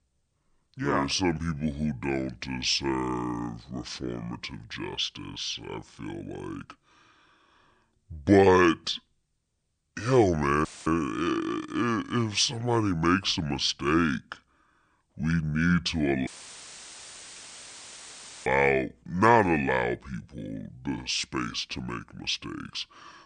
There yeah. are some people who don't deserve reformative justice, I feel like. But, hell, man, if somebody makes a mistake, we need to allow, not allow people the space to make mistakes,